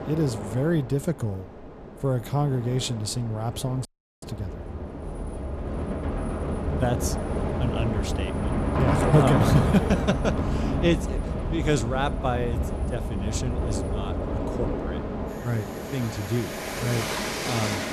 it is very difficult for a congregation to sing rap songs together. That's an understatement yeah okay um, it's it, because rap by its definition is not a corporate right thing to do right um,